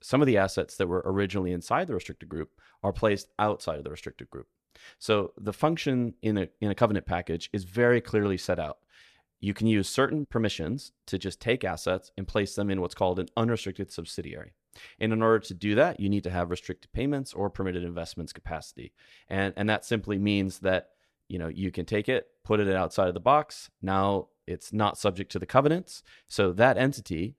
some of the assets that were originally inside the restricted group are placed outside of the restricted group. So, the function in a, in a covenant package is very clearly set out. You can use certain permissions to just take assets and place them in what's called an unrestricted subsidiary. And in order to do that, you need to have restricted payments or permitted investments capacity. And, and that simply means that, you know, you can take it, put it outside of the box. Now it's not subject to the covenants. So that entity